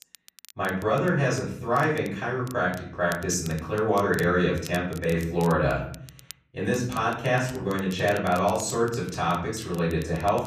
My brother has a thriving chiropractic practice in the Clearwater area of Tampa Bay, Florida. In this podcast, we're going to chat about all sorts of topics related to